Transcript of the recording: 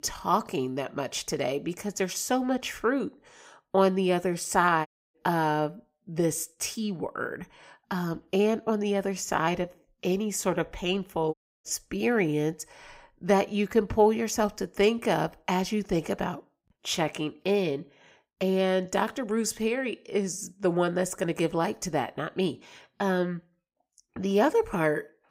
talking that much today because there's so much fruit on the other side of this T word um, and on the other side of any sort of painful experience that you can pull yourself to think of as you think about checking in and Dr. Bruce Perry is the one that's gonna give light to that not me um the other part